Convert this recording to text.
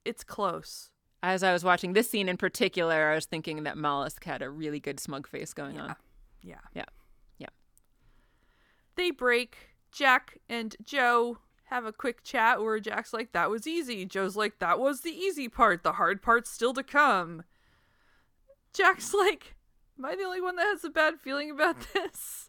it's close. As I was watching this scene in particular, I was thinking that Mollusk had a really good smug face going yeah. on. Yeah, yeah, yeah. They break. Jack and Joe have a quick chat where Jack's like, "That was easy." Joe's like, "That was the easy part. The hard part's still to come." Jack's like, "Am I the only one that has a bad feeling about this?"